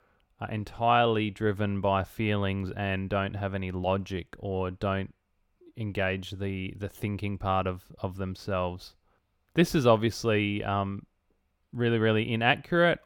Are entirely driven by feelings and don't have any logic or don't engage the, the thinking part of, of themselves. this is obviously um, really, really inaccurate.